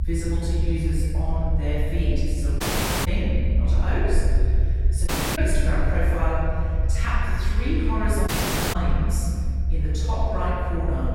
visible to users on their feed. This is a real thing, not a hoax. So your Instagram profile, tap the three horizontal lines in the top right corner